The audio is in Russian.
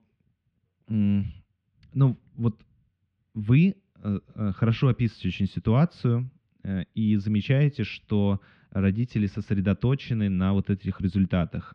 ну вот вы хорошо описываете очень ситуацию и замечаете, что родители сосредоточены на вот этих результатах.